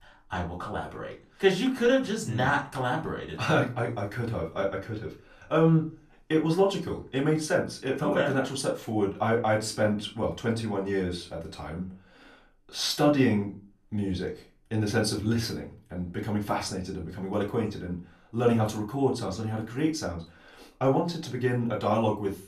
i will collaborate because you could have just not collaborated i, I, I could have i, I could have um, it was logical it made sense it felt okay. like the natural step forward i had spent well 21 years at the time studying music in the sense of listening and becoming fascinated and becoming well acquainted and learning how to record sounds learning how to create sounds i wanted to begin a dialogue with